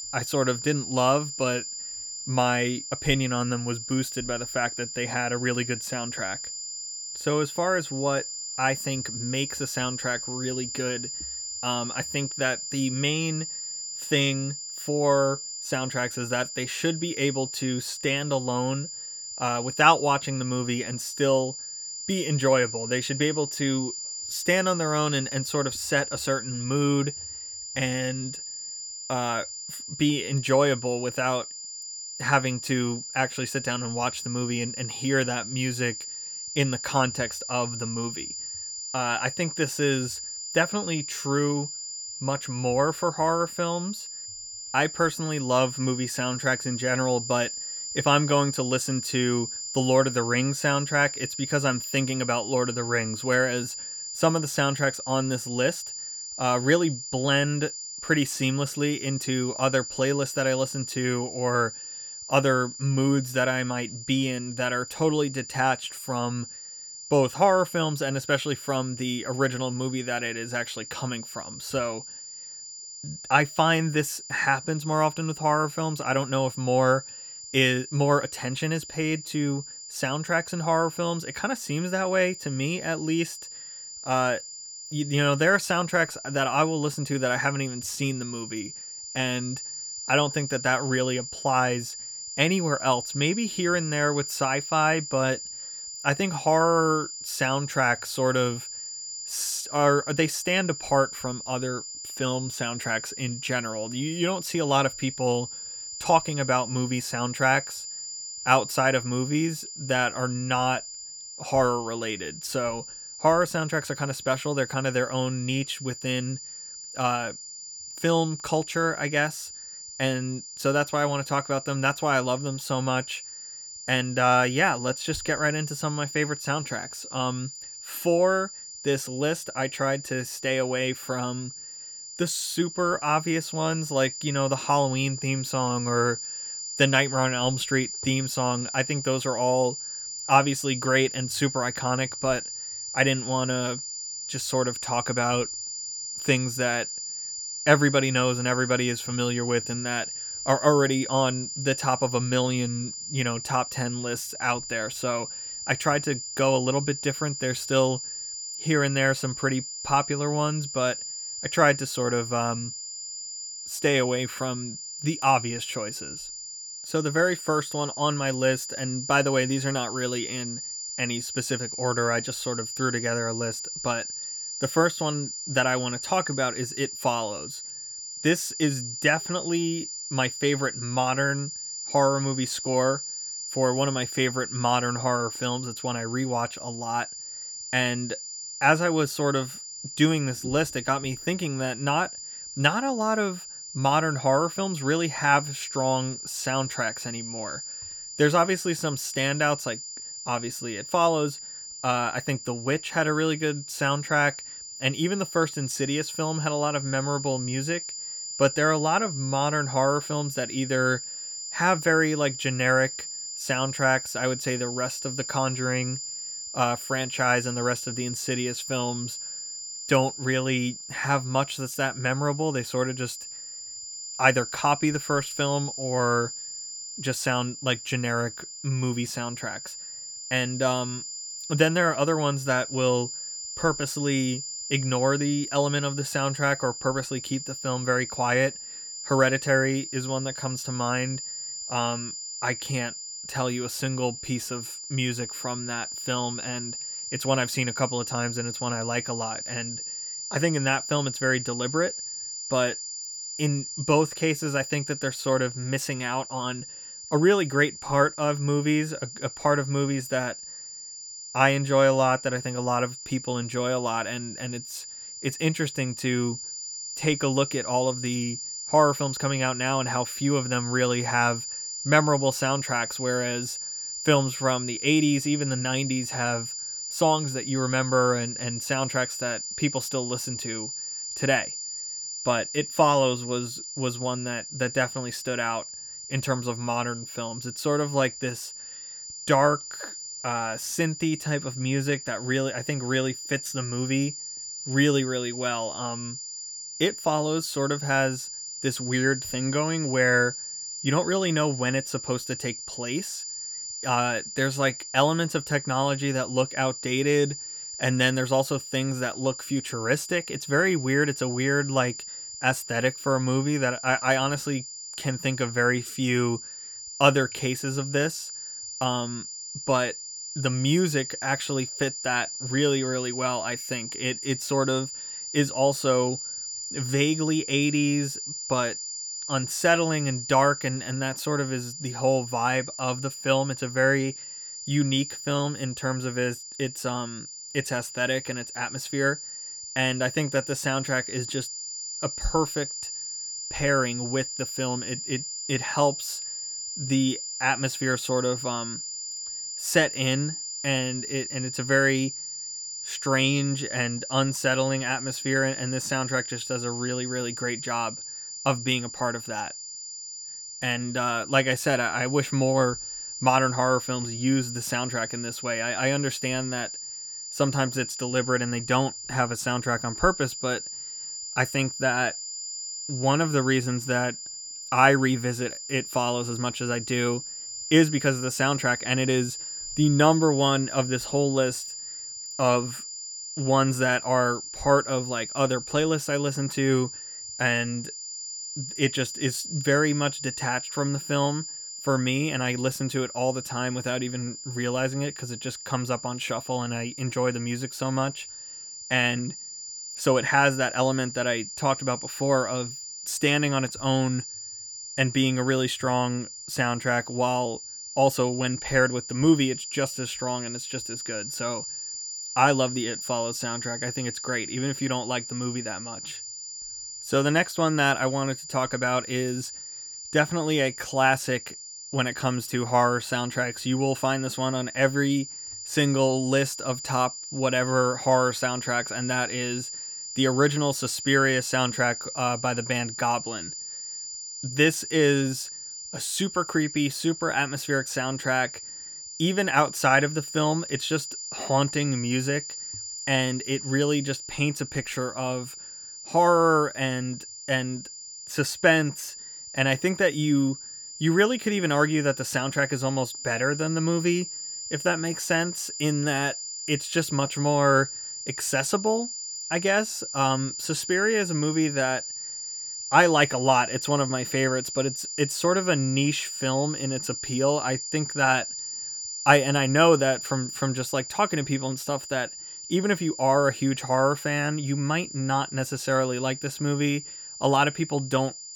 I sort of didn't love, but my opinion on them was boosted by the fact that they had a really good soundtrack. So, as far as what I think makes a soundtrack really good, um, I think that the main thing for soundtracks is that they should be able to stand alone uh, without watching the movie and still. Be enjoyable. They should be able to stand on their own and, and sort of set a certain mood and uh, be enjoyable without having to actually sit down and watch the movie and, and hear that music in the context of the movie. Uh, I think this is definitely true much more for horror films. I personally love movie soundtracks in general, but if I'm going to listen to the lord of the rings soundtrack it's because i'm thinking about lord of the rings whereas some of the soundtracks on this list uh, really blend pretty seamlessly into other playlists that i listen to or other moods that i might be in that are totally detached from both horror films and especially from the original movie that it is actually coming from so i find this happens more often with horror films i don't know if more is, more attention is paid to soundtracks in horror films. It kind of seems that way to me, at least. Uh, you, you know, there are soundtracks that I will listen to that I haven't even seen the movie, and I don't think that that really applies anywhere else. Maybe here and there with sci-fi, but I think horror soundtracks sort of are—they stand apart from other film soundtracks in general. You, you don't see a lot of people talking about movie soundtracks outside of movies that are not horror related. So horror soundtracks are kind of special. They're kind of their own niche within uh film culture, I guess. And so that's why I want to talk about them. That's why I love them so much. And uh yeah, let's just get right into some of my favorite soundtracks. Um for this list I tried to stay away from the super obvious ones like you know the halloween theme song or the nightmare on elm street theme song i think those are all obviously great and super iconic but i didn't want to just sort of talk about things that everybody knows and everybody is familiar with and that are already on the top of a million you know top 10 lists out there so i tried to go a little bit different there's still here and there some pretty popular ones but i tried to sort of um, stay away from the obvious choices so the very first one on my list and by the way these are not really in any specific order i just sort of threw together a list but the first one that i want to talk about is it follows this is definitely my favorite modern horror movie score for one of my favorite modern horror films it's one i rewatch a lot and as i was sort of Doing this list, it got me thinking that not not a lot of modern horror films really have strong soundtracks anymore. There's obviously some standouts like obviously It Follows. Uh, I think The Witch had a really good soundtrack, and even the first Insidious film had a lot of memorable music. But there are a lot of modern horror films that either have very like generic soundtracks. I would say the rest of the Conjuring uh, franchise and the rest of the Insidious films don't really have much that's that memorable they sort of just either copy the first film or just sound like generic movie soundtracks and um, then there are other ones that will purposely ignore the element of the soundtrack or purposely keep the film very quiet hereditary is one that comes to mind um i can't tell you a single piece of music from that film and it's one i've seen a couple of times and it's one i like a lot and i think in that film it's very deliberate but in both cases i think that they're sort of missing out on a really great part of movies a, a part of movies that i enjoy a lot that i think a lot of people enjoy a lot and and it's it's interesting to take a look at all of the horror films coming out now and how few of them really have memorable soundtracks whereas films from the 80s even the 90s have Songs that you remember and, and soundtracks that people still listen to today. But It Follows was was one that that definitely stood out in terms of modern films. It's sort of like this dark, uh Synthy type of music that really I think really fits the movie really, really well. Um, it Follows sort of has this weird thing going where you don't really know when it's supposed to take place. Uh, there's like elements of technology that look outdated, and then there's also things that look futuristic. It's very weird. It's a weird like aesthetic for a movie that I, I honestly can think of very few other cases of this. Um, but the music actually fit that really really well. I think it it sort of is also vaguely '80s, but unsettling and dark and, and that sort of is the whole vibe of the film. It's a very unique film in terms of its its um its aesthetic and its atmosphere. And I think that the soundtrack is just a perfect pairing with the film. It it, it helps the atmosphere sort of um set in and it and it's a very strange and unsettling atmosphere and this soundtrack just does a really, really great job of being a part of that and uh, like i said I-, I wish more modern horror films use the soundtrack in this way I-, I understand that sometimes it's deliberate and they don't have a soundtrack on purpose but i think that one of the reasons that i revisit it follows as much as i do is because of the soundtrack and it is the number one of this whole list of ones that are part of like other playlists i listen to and it just is very much detached from the film for me, and I listen to it all the time without even realizing it because it just comes up on shuffle and I enjoy the music so much. And so it has that element that I talked about before of standing on its own and being a really strong soundtrack while also when paired with the movie, it's just as strong and it's just as good. So I love the It Follows soundtrack. I think it's great, even if you don't like the movie that much. So the next one that I wanted to talk about is definitely a classic when it comes to horror soundtracks. You will find this one on every single list of top whatever horror soundtracks, and that is the original *Suspiria* soundtrack uh, by the band Goblin. This is a super creepy, super atmospheric soundtrack. Even outside of the film, it's just haunting music, and it really just paints a picture of horror and and suspense and i think that you you really could even argue that the soundtrack is almost better than the movie if that makes sense in that it's just much more accessible i guess um suspiria is a movie that i like a lot it's one of my favorites but it's it's sort of a niche film in its appeal i think that i and i know that from from just like talking to people and stuff that even if you are a huge horror fan, you might not necessarily like this movie. A lot of people don't